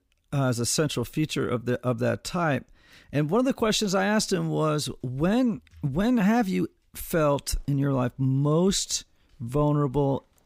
uh, as a central feature of the of that type. And one of the questions I asked him was, "When when have you felt in your life most vulnerable